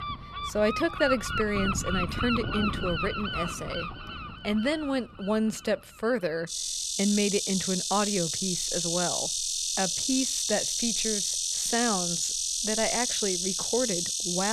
So I took that experience and I turned it into a written essay. And then went one step further and made it into an audio piece as well. A piece that features sounds that I actually recorded